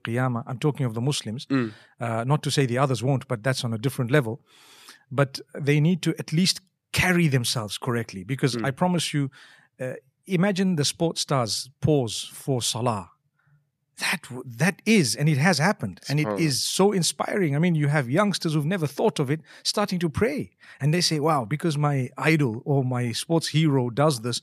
Qiyamah. I'm talking of the Muslims, mm. uh, not to say the others won't, but that's on a different level. But they need to at least carry themselves correctly, because mm. I promise you. Uh, Imagine the sports stars pause for Salah. That, that is, and it has happened, and it oh. is so inspiring. I mean, you have youngsters who've never thought of it starting to pray, and they say, Wow, because my idol or my sports hero does this,